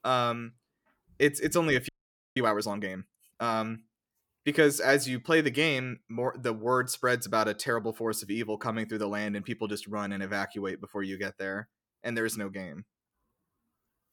um it's it's only a few hours long game. Um because as you play the game, more the word spreads about a terrible force of evil coming through the land and people just run and evacuate before you get there. and there is no game.